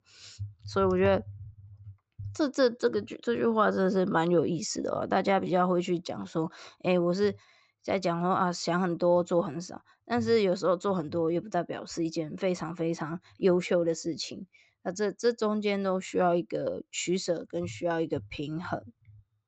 。所以我觉得。这这这个句这句话真的是蛮有意思的哦、啊，大家比较会去讲说，哎、欸，我是在讲说啊，想很多做很少，但是有时候做很多又不代表是一件非常非常优秀的事情，那这这中间都需要一个取舍，跟需要一个平衡